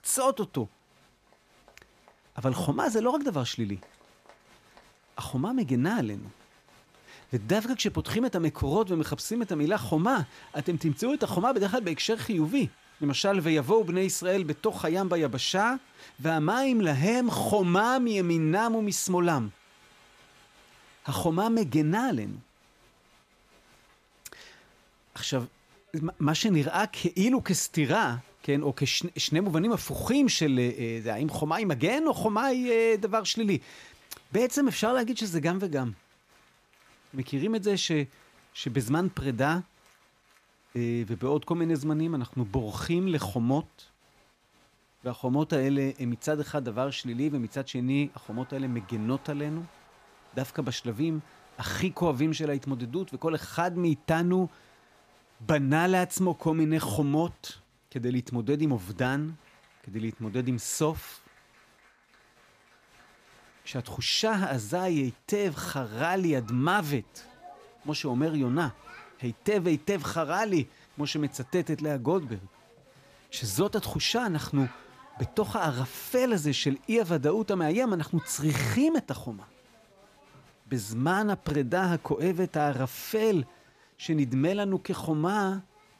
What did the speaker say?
אותו. אבל חומה זה לא רק דבר שלילי. החומה מגנה עלינו. ודווקא כשפותחים את המקורות ומחפשים את המילה חומה, אתם תמצאו את החומה בדרך כלל בהקשר חיובי. למשל, ויבואו בני ישראל בתוך הים ביבשה, והמים להם חומה מימינם ומשמאלם. החומה מגנה עלינו. עכשיו, מה שנראה כאילו כסתירה, כן, או כשני מובנים הפוכים של האם חומה היא מגן או חומה היא דבר שלילי, בעצם אפשר להגיד שזה גם וגם. אתם מכירים את זה ש, שבזמן פרידה ובעוד כל מיני זמנים אנחנו בורחים לחומות, והחומות האלה הם מצד אחד דבר שלילי, ומצד שני החומות האלה מגנות עלינו, דווקא בשלבים הכי כואבים של ההתמודדות, וכל אחד מאיתנו בנה לעצמו כל מיני חומות כדי להתמודד עם אובדן, כדי להתמודד עם סוף. כשהתחושה העזה היא היטב חרה לי עד מוות, כמו שאומר יונה, היטב היטב חרה לי, כמו שמצטטת לאה גודברג. כשזאת התחושה, אנחנו בתוך הערפל הזה של אי-הוודאות המאיים, אנחנו צריכים את החומה. בזמן הפרידה הכואבת, הערפל שנדמה לנו כחומה,